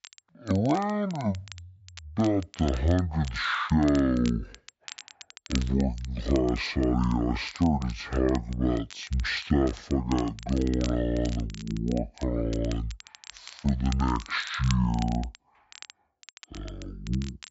Around about the 100th show of Working Class Audio, I started to talk about some stuff I got going on that we're working on for the next year.